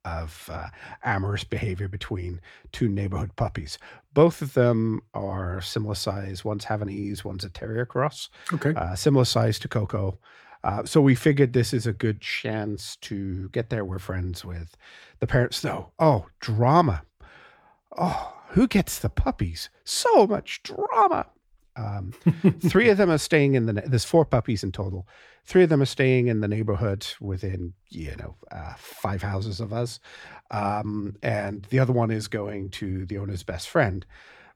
Of uh, amorous behavior between two neighborhood puppies. Both of them are similar size. One's having ease. One's a terrier cross. Okay. Uh, similar size to Coco. Uh, so we figured this is a good chance to get there. We're friends with the parents, though. So, oh drama! Oh, who gets the puppies? So much drama. Um, three of them are staying in the, there's four puppies in total. Three of them are staying in the neighborhood within, you know, uh, five houses of us. Um, and the other one is going to the owner's best friend,